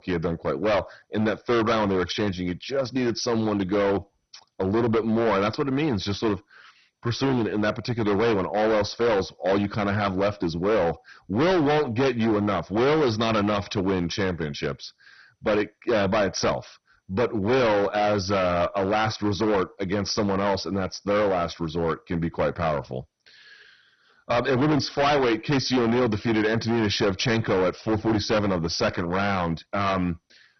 he had done quite well in that third round when they were exchanging it just needed someone to go a little bit more and that's what it means just sort of pursuing it in that particular way when all else fails all you kind of have left is will will won't get you enough will is not enough to win championships but it uh, by itself but will as a, a last resort against someone else and that's their last resort can be quite powerful uh, at women's flyweight, Casey O'Neill defeated Antonina Shevchenko at 447 of the second round. Um,